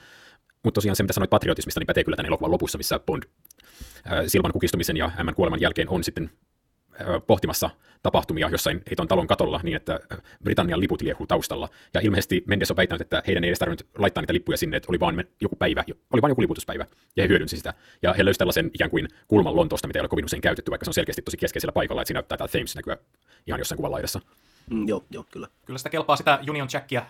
Mutta tosiaan se mitä sanoit patriotismista, niin pätee kyllä tämän elokuvan lopussa, missä Bond silman kukistumisen ja M-kuoleman jälkeen on sitten ä, pohtimassa tapahtumia jossain hiton talon katolla niin, että Britannian liput liehuu taustalla. Ja ilmeisesti Mendes on väittänyt, että heidän ei edes tarvinnut laittaa niitä lippuja sinne, että oli vaan joku päivä, oli vaan joku liputuspäivä, ja he hyödynsi sitä. Ja he löysivät tällaisen ikään kuin kulman Lontoosta, mitä ei ole kovin usein käytetty, vaikka se on selkeästi tosi keskeisellä paikalla, että siinä näyttää Thames-näkyä ihan jossain kuvan laidassa. Mm, joo, joo, kyllä. Kyllä sitä kelpaa sitä Union Jackia